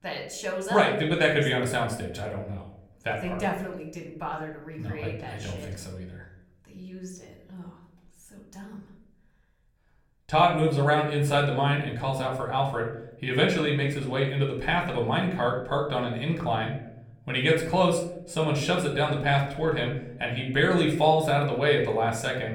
that shows right, up. Right, but that could be on a sound stage, I don't know. That They part. definitely didn't bother to recreate no, I, that shit. I don't shit. think so either. They used it. Oh, so dumb. Todd moves around inside the mine and calls out for Alfred. He eventually makes his way into the path of a mine cart parked on an incline. When he gets close, someone shoves it down the path toward him, and he barely falls out of the way at the last second